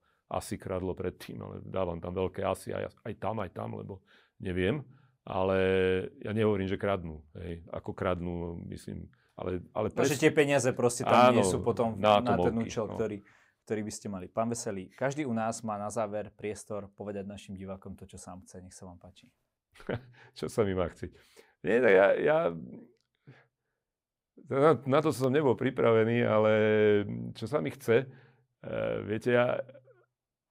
asi kradlo predtým, ale dávam tam veľké asi aj, aj tam, aj tam, lebo neviem. Ale ja nehovorím, že kradnú, hej, ako kradnú, myslím, ale... ale Pretože tie peniaze proste tam nie sú potom na, na ten účel, no. ktorý, ktorý by ste mali. Pán Veselý, každý u nás má na záver priestor povedať našim divákom to, čo sám chce. Nech sa vám páči. čo sa mi má chcieť? Nie, tak ja, ja... Na to som nebol pripravený, ale čo sa mi chce, e, viete, ja...